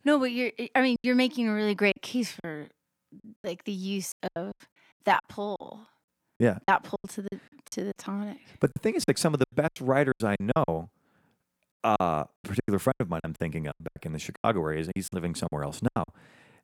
No, but you're I mean you're making a really great case for. Like the use of that pull, yeah, that pull to the to the tonic. But the thing is, like some of the best writers I know, uh a particular friend of mine, I'm thinking of back in the Chicago area, he's living somewhere else now.